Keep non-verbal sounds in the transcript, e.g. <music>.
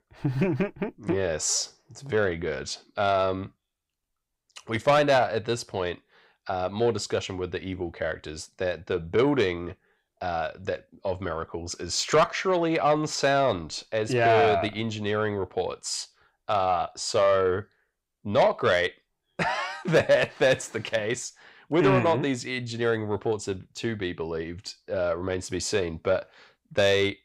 <laughs> yes, it's very good. Um, we find out at this point uh, more discussion with the evil characters that the building uh, that of miracles is structurally unsound, as yeah. per the engineering reports. Uh, so, not great <laughs> that that's the case. Whether mm. or not these engineering reports are to be believed uh, remains to be seen. But they,